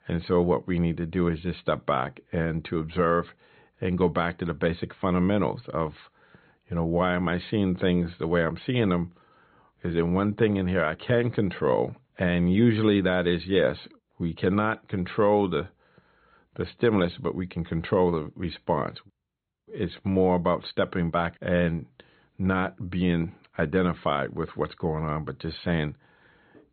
And so what we need to do is just step back and to observe and go back to the basic fundamentals of you know, why am I seeing things the way I'm seeing them? Is there one thing in here I can control? And usually that is yes, we cannot control the the stimulus, but we can control the response. It's more about stepping back and not being Identified with what's going on, but just saying,